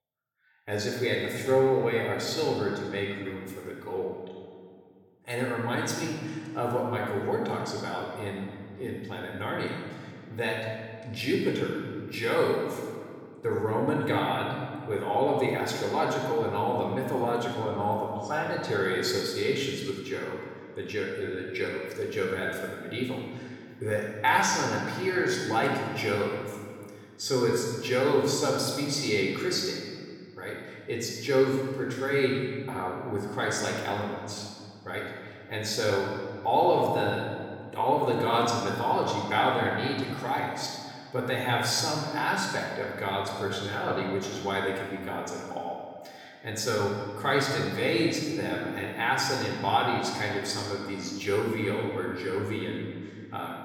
as if we had to throw away our silver to make room for the gold. And it reminds me of what Michael Ward talks about in in Planet Narnia, that. Jupiter, Jove, the Roman god, with all of the astrological and all the mythological and all the planetary associations with Job, the, jo- the Jove, the Jove had for the medieval, the Aslan appears like Jove. So it's Jove subspecie Christi, right? It's Jove portrayed uh, with Christ like elements, right? And so all of the all of the gods of mythology bow their knee to Christ, but they have some aspect of God's personality, which is why they can be gods at all. And so Christ invades them, and Aslan embodies kind of some of these jovial or Jovian uh,